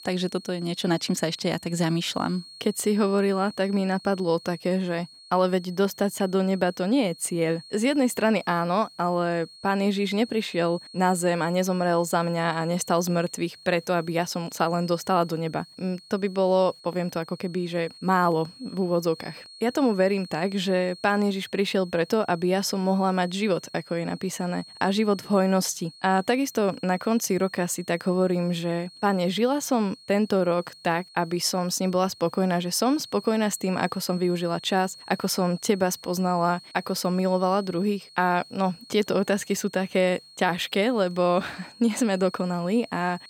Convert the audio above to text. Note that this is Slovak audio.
Takže toto je niečo, na čím sa ešte ja tak zamýšľam. Keď si hovorila, tak mi napadlo také, že ale veď dostať sa do neba to nie je cieľ. Z jednej strany áno, ale pán Ježiš neprišiel na zem a nezomrel za mňa a nestal z mŕtvych preto, aby ja som sa len dostala do neba. To by bolo, poviem to ako keby, že málo v úvodzokách. Ja tomu verím tak, že pán Ježiš prišiel preto, aby ja som mohla mať život, ako je napísané, a život v hojnosti. A takisto na konci roka si tak hovorím, že pane, žila som tento rok tak, aby som s ním bola spokojná, že som spokojná s tým, ako som využila čas, ako ako som teba spoznala, ako som milovala druhých. A no, tieto otázky sú také ťažké, lebo nie sme dokonali a